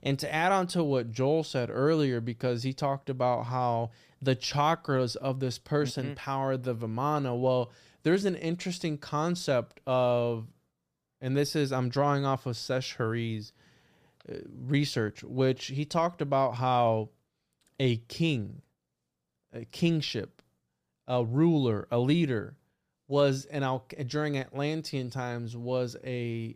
and to add on to what joel said earlier because he talked about how the chakras of this person mm-hmm. power the vimana well there's an interesting concept of and this is i'm drawing off of sesh hari's research which he talked about how a king a kingship a ruler a leader was and al- during atlantean times was a